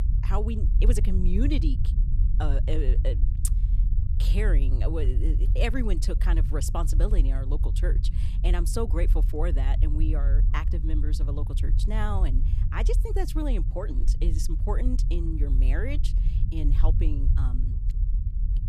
how we it was a community uh, a, a, Caring, everyone took kind of responsibility in our local church, and I'm so grateful for that. And we are active members of a local church now, and I just think that's really important. It is important in your marriage, in helping, um,